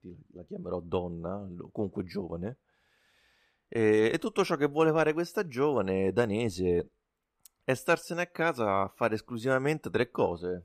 la chiamerò donna, comunque giovane. E, e tutto ciò che vuole fare questa giovane danese è starsene a casa a fare esclusivamente tre cose: